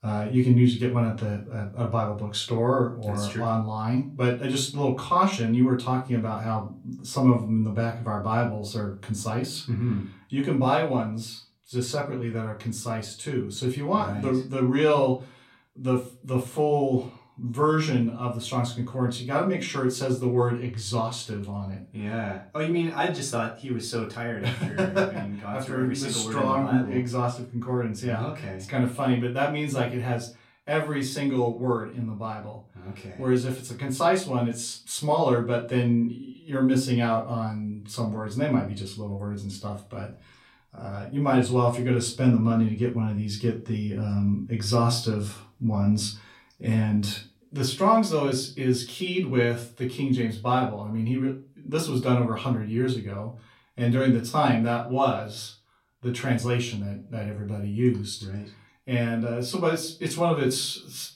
Uh, you can usually get one at the at a Bible book store or online. But just a little caution. You were talking about how some of them in the back of our Bibles are concise. Mm-hmm. You can buy ones just separately that are concise too. So if you want nice. the the real the the full. Version of the Strong's Concordance, you got to make sure it says the word exhaustive on it. Yeah. Oh, you mean I just thought he was so tired after having gone after through every single word in the Bible? Strong exhaustive concordance. Yeah. Okay. It's kind of funny, but that means like it has every single word in the Bible. Okay. Whereas if it's a concise one, it's smaller, but then you're missing out on some words and they might be just little words and stuff, but uh, you might as well, if you're going to spend the money to get one of these, get the um, exhaustive ones and the strongs though is, is keyed with the king james bible i mean he re- this was done over 100 years ago and during the time that was the translation that, that everybody used right and uh, so but it's it's one of its